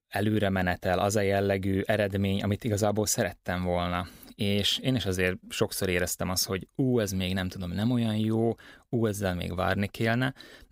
előre menetel, az a jellegű eredmény, amit igazából szerettem volna és én is azért sokszor éreztem azt, hogy ú, ez még nem tudom, nem olyan jó, ú, ezzel még várni kellene,